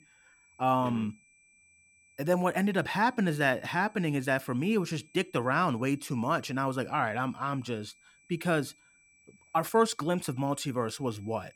Um mm-hmm. and then what ended up happening is that happening is that for me it was just dicked around way too much. And I was like, all right, I'm I'm just because our first glimpse of multiverse was what?